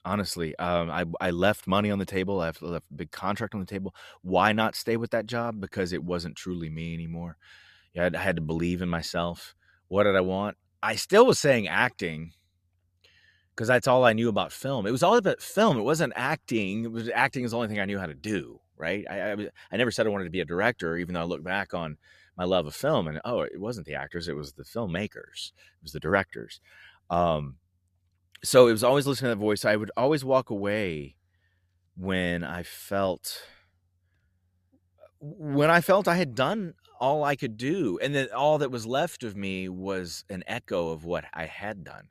Honestly, um, I, I left money on the table. I left a big contract on the table. Why not stay with that job? Because it wasn't truly me anymore. Yeah, I had to believe in myself. What did I want? I still was saying acting because that's all I knew about film. It was all about film. It wasn't acting. It was acting, was the only thing I knew how to do, right? I, I, I never said I wanted to be a director, even though I look back on my love of film and oh, it wasn't the actors, it was the filmmakers, it was the directors. Um, so it was always listening to that voice i would always walk away when i felt when i felt i had done all i could do and that all that was left of me was an echo of what i had done